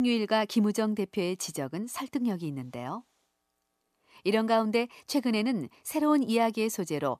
김우정 대표의 지적은 설득력이 있는데요. 이런 가운데 최근에는 새로운 이야기의 소재로